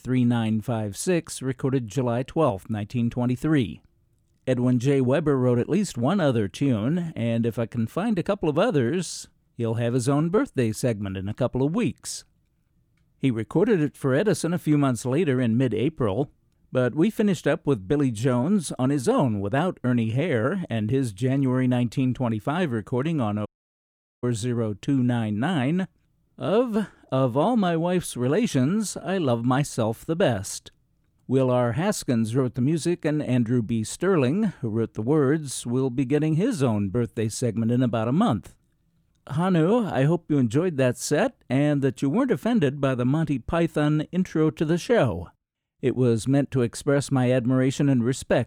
recorded July 12, 1923. Edwin J. Weber wrote at least one other tune, and if I can find a couple of others, He'll have his own birthday segment in a couple of weeks. He recorded it for Edison a few months later in mid-April, but we finished up with Billy Jones on his own without Ernie Hare and his January 1925 recording on OK 40299 of Of All My Wife's Relations, I Love Myself the Best. Will R. Haskins wrote the music and Andrew B. Sterling, who wrote the words, will be getting his own birthday segment in about a month. Hanu, I hope you enjoyed that set and that you weren't offended by the Monty Python intro to the show. It was meant to express my admiration and